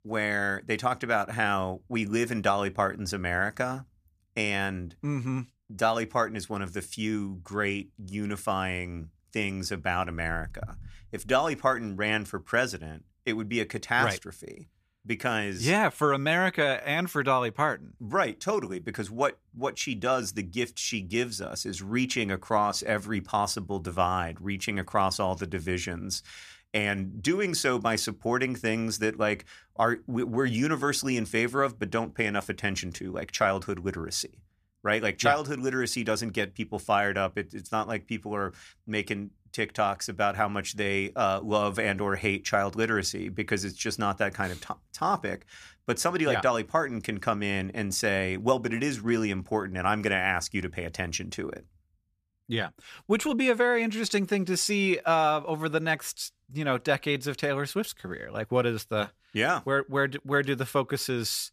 where they talked about how we live in Dolly Parton's America, and mm-hmm. Dolly Parton is one of the few great unifying things about America. If Dolly Parton ran for president, it would be a catastrophe. Right because yeah for america and for dolly parton right totally because what what she does the gift she gives us is reaching across every possible divide reaching across all the divisions and doing so by supporting things that like are we, we're universally in favor of but don't pay enough attention to like childhood literacy right like childhood yeah. literacy doesn't get people fired up it, it's not like people are making TikToks about how much they uh, love and/or hate child literacy because it's just not that kind of to- topic. But somebody like yeah. Dolly Parton can come in and say, "Well, but it is really important, and I'm going to ask you to pay attention to it." Yeah, which will be a very interesting thing to see uh, over the next you know decades of Taylor Swift's career. Like, what is the yeah? Where where do, where do the focuses